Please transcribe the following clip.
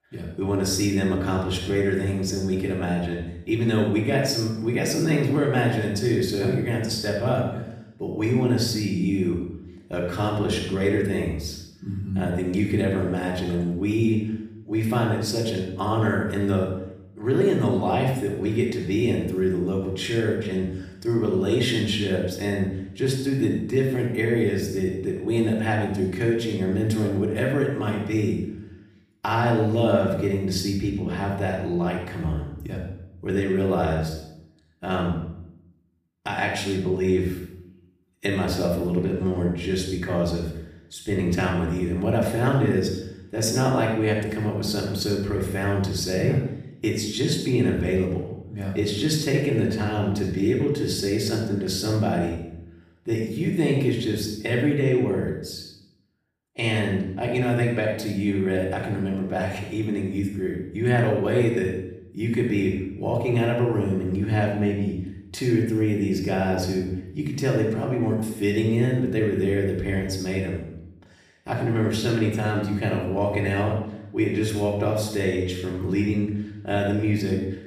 yeah we want to see them accomplish greater things than we could imagine even though we got some we got some things we're imagining too so yeah. you're gonna have to step up yeah. but we wanna see you accomplish greater things mm-hmm. uh, than you could ever imagine and we we find it such an honor in the Really, in the life that we get to be in through the local church and through relationships, and just through the different areas that, that we end up having through coaching or mentoring, whatever it might be, I love getting to see people have that light come on. Yeah, where they realize um, I actually believe in myself a little bit more just because of spending time with you. And what I've found is that's not like we have to come up with something so profound to say. Yeah. It's just being available. Yeah. It's just taking the time to be able to say something to somebody that you think is just everyday words. And, I, you know, I think back to you, Rhett, I can remember back even in youth group, you had a way that you could be walking out of a room and you have maybe two or three of these guys who you could tell they probably weren't fitting in, but they were there, their parents made them i can remember so many times you kind of walking out we had just walked off stage from leading uh, the music